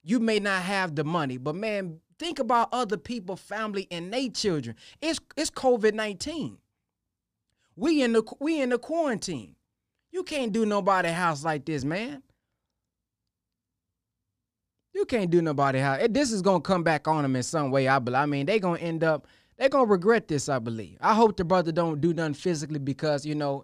You may not have the money, but man, think about other people's family and they children. It's it's COVID 19. We in the we in the quarantine. You can't do nobody's house like this, man. You can't do nobody. How this is gonna come back on them in some way? I believe. I mean, they gonna end up. They gonna regret this. I believe. I hope the brother don't do nothing physically because you know